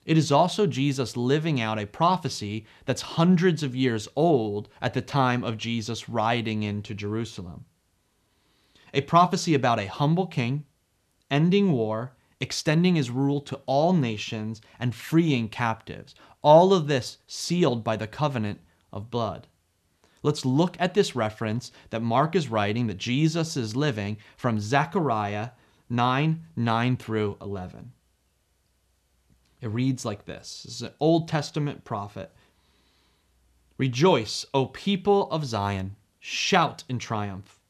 It is also Jesus living out a prophecy that's hundreds of years old at the time of Jesus riding into Jerusalem. A prophecy about a humble king ending war. Extending his rule to all nations and freeing captives. All of this sealed by the covenant of blood. Let's look at this reference that Mark is writing, that Jesus is living from Zechariah 9 9 through 11. It reads like this this is an Old Testament prophet. Rejoice, O people of Zion, shout in triumph.